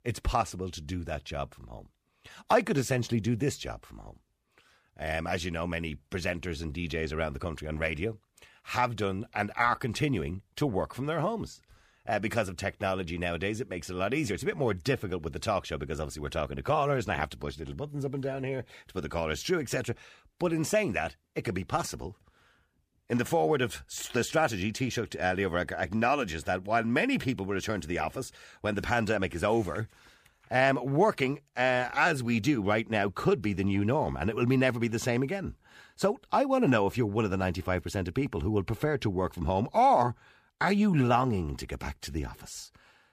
it's possible to do that job from home. I could essentially do this job from home. Um, as you know, many presenters and DJs around the country on radio have done and are continuing to work from their homes. Uh, because of technology nowadays, it makes it a lot easier. It's a bit more difficult with the talk show because obviously we're talking to callers and I have to push little buttons up and down here to put the callers through, etc. But in saying that, it could be possible in the forward of the strategy t-shirt uh, Leo acknowledges that while many people will return to the office when the pandemic is over um, working uh, as we do right now could be the new norm and it will be never be the same again so i want to know if you're one of the 95% of people who will prefer to work from home or are you longing to get back to the office